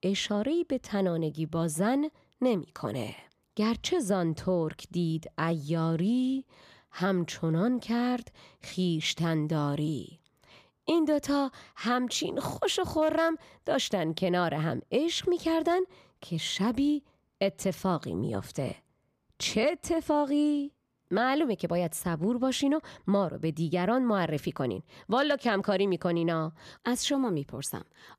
اشارهی به تنانگی با زن نمی کنه. گرچه زان ترک دید ایاری همچنان کرد خیشتنداری. این دوتا همچین خوش خورم داشتن کنار هم عشق میکردن که شبی اتفاقی میافته. چه اتفاقی؟ معلومه که باید صبور باشین و ما رو به دیگران معرفی کنین والا کمکاری میکنین ها از شما میپرسم